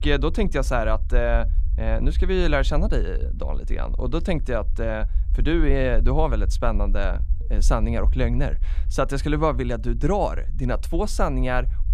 då tänkte jag så här att eh, nu ska vi lära känna dig Dan lite grann. Och då tänkte jag att eh, för du, är, du har väldigt spännande eh, sanningar och lögner. Så att jag skulle bara vilja att du drar dina två sanningar